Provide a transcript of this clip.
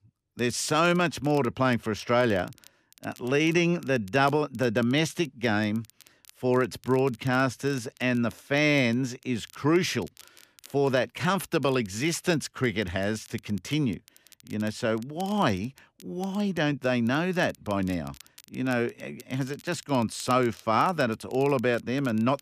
There's so much more to playing for Australia. Uh, leading the double the domestic game for its broadcasters and the fans is crucial for that comfortable existence cricket has to continue. You know, so why why don't they know that by now? You know, has it just gone so far that it's all about them and not